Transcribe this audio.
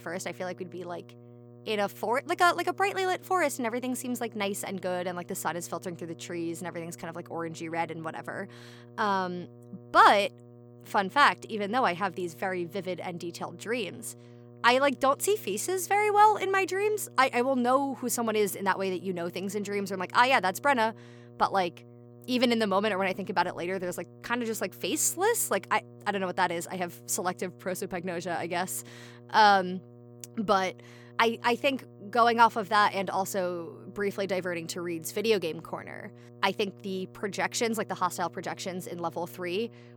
first i feel like we'd be like in a fort like a like a brightly lit forest and everything seems like nice and good and like the sun is filtering through the trees and everything's kind of like orangey red and whatever um but fun fact even though i have these very vivid and detailed dreams i like don't see faces very well in my dreams i i will know who someone is in that way that you know things in dreams i'm like oh yeah that's brenna but like even in the moment or when I think about it later, there's like kind of just like faceless. like, i I don't know what that is. I have selective prosopagnosia, I guess. Um, but i I think going off of that and also briefly diverting to Reed's video game corner, I think the projections, like the hostile projections in level three